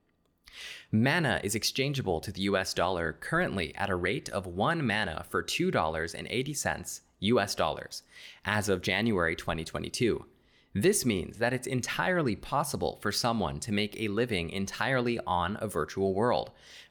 Mana is exchangeable to the US dollar currently at a rate of one mana for $2.80. US dollars as of January 2022. This means that it's entirely possible for someone to make a living entirely on a virtual world